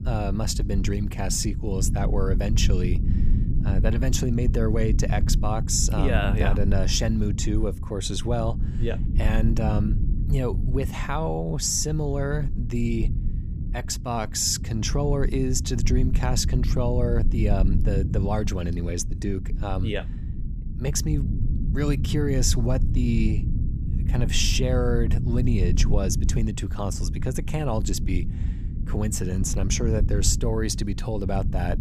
uh, must have been Dreamcast sequels that were eventually uh, that eventually made their way to Xbox. Um, yeah, yeah. And uh, Shenmue Two, of course, as well. Yeah. And um, you know, with how similar the Xbox controller is to the Dreamcast controller, the um, the the large one, anyways, the Duke. Um, yeah makes me really curious what the kind of shared lineage was between the two consoles because it can't all just be coincidence and I'm sure that there's stories to be told about that